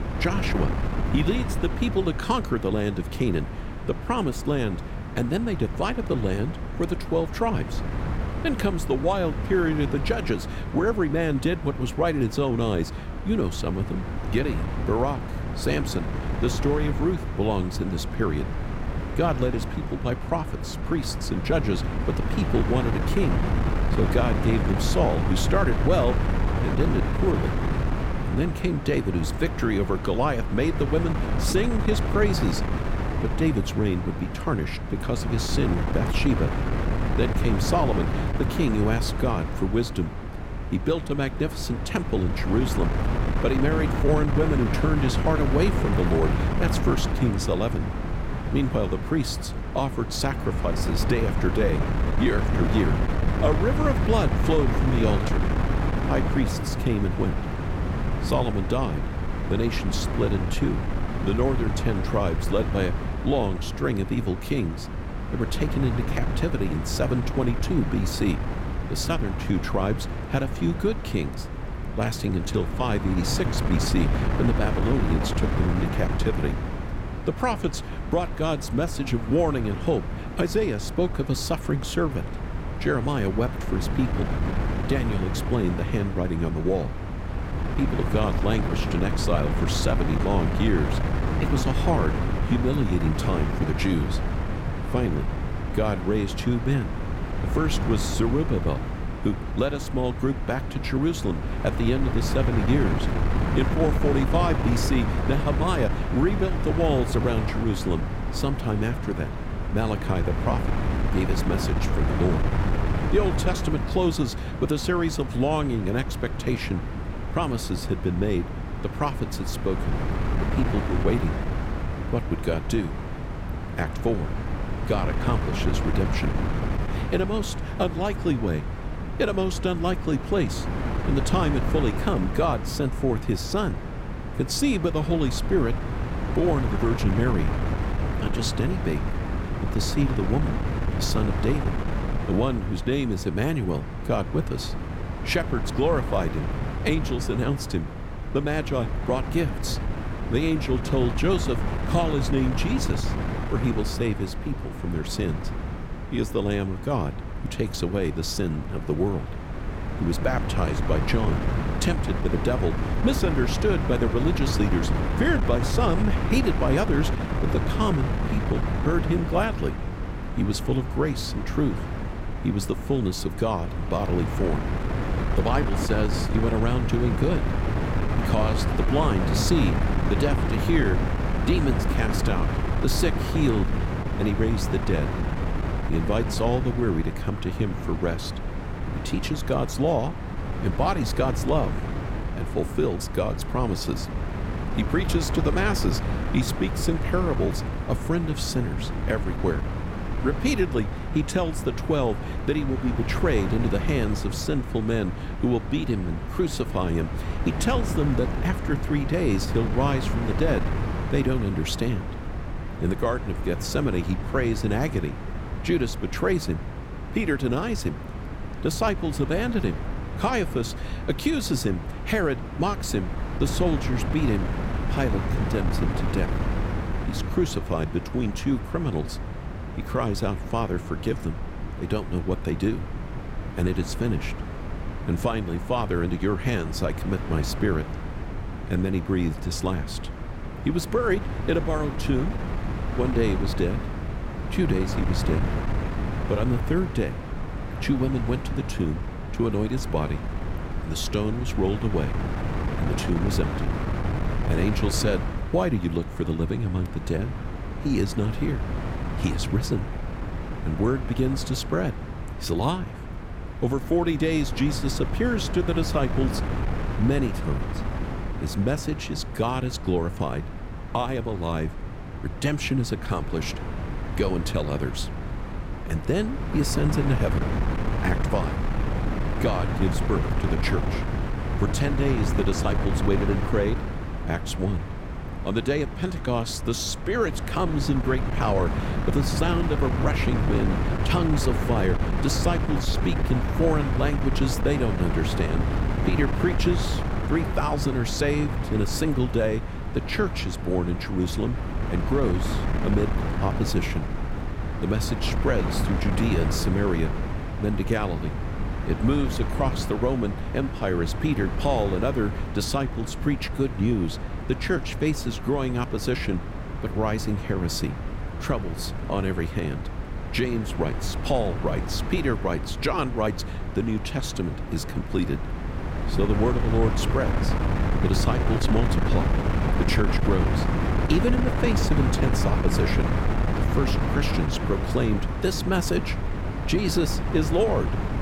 Joshua. He leads the people to conquer the land of Canaan, the Promised Land, and then they divided the land for the twelve tribes. Then comes the wild period of the Judges, where every man did what was right in his own eyes. You know some of them Gideon, Barak, Samson. The story of Ruth belongs in this period. God led his people by prophets, priests, and judges, but the people wanted a king. So God gave them Saul, who started well and ended poorly. And then came David, whose victory over Goliath made the women sing his praises. But David's reign would be tarnished because of his sin with Bathsheba. Then came Solomon, the king who asked God for wisdom. He built a magnificent temple in Jerusalem, but he married foreign women who turned his heart away from the Lord. That's first Kings eleven. Meanwhile the priests offered sacrifices day after day, year after year. A river of blood flowed from the altar. High priests came and went. Solomon died. The nation split in two, the northern ten tribes led by a long string of evil kings. They were taken into captivity in 722 BC. The southern two tribes had a few good kings, lasting until 586 BC, when the Babylonians took them into captivity. The prophets brought God's message of warning and hope. Isaiah spoke of a suffering servant. Jeremiah wept for his people. Daniel explained the handwriting on the wall. The people of God languished in exile for seventy long years. It was a hard, humiliating time for the Jews. Finally, God raised two men. The first was Zerubbabel, who led a small group back to Jerusalem at the end of the seventy years. In 445 BC, Nehemiah rebuilt the walls around Jerusalem. Sometime after that, Malachi the prophet gave his message from the Lord. The Old Testament closes with a series of longing and expectation. Promises had been made, the prophets had spoken, the people were waiting. What would God do? Act four. God accomplishes redemption. In a most unlikely way, in a most unlikely place, when the time had fully come, God sent forth his son, conceived by the Holy Spirit, born of the Virgin Mary. Not just any baby, but the seed of the woman, the son of David, the one whose name is Emmanuel, God with us. Shepherds glorified him. Angels announced him. The Magi brought gifts. The angel told Joseph, Call his name Jesus, for he will save his people from their sins. He is the Lamb of God who takes away the sin of the world. He was baptized by John, tempted by the devil, misunderstood by the religious leaders, feared by some, hated by others, but the common people heard him gladly. He was full of grace and truth. He was the fullness of God in bodily form. The Bible says He went around doing good. He caused the blind to see, the deaf to hear, demons cast out, the sick healed, and He raised the dead. He invites all the weary to come to Him for rest. He teaches God's Law, embodies God's love, and fulfills God's promises. He preaches to the masses, He speaks in parables, a friend of sinners, everywhere. Repeatedly, he tells the twelve that he will be betrayed into the hands of sinful men who will beat him and crucify him. He tells them that after three days he'll rise from the dead. They don't understand. In the Garden of Gethsemane, he prays in agony. Judas betrays him. Peter denies him. Disciples abandon him. Caiaphas accuses him. Herod mocks him. The soldiers beat him. Pilate condemns him to death. He's crucified between two criminals. He cries out, Father, forgive them. They don't know what they do. And it is finished. And finally, Father, into your hands I commit my spirit. And then he breathed his last. He was buried in a borrowed tomb. One day he was dead. Two days he was dead. But on the third day, two women went to the tomb to anoint his body, and the stone was rolled away, and the tomb was empty. An angel said, Why do you look for the living among the dead? He is not here. He is risen. And word begins to spread. He's alive. Over forty days, Jesus appears to the disciples many times. His message is God is glorified. I am alive. Redemption is accomplished. Go and tell others. And then he ascends into heaven. Act 5. God gives birth to the church. For ten days, the disciples waited and prayed. Acts 1. On the day of Pentecost, the Spirit comes in great power with the sound of a rushing wind, tongues of fire, disciples speak in foreign languages they don't understand. Peter preaches, 3,000 are saved. In a single day, the church is born in Jerusalem and grows amid opposition. The message spreads through Judea and Samaria, then to Galilee. It moves across the Roman Empire as Peter, Paul, and other disciples preach good news. The church faces growing opposition, but rising heresy, troubles on every hand. James writes, Paul writes, Peter writes, John writes, the New Testament is completed. So the word of the Lord spreads, the disciples multiply, the church grows. Even in the face of intense opposition, the first Christians proclaimed this message Jesus is Lord.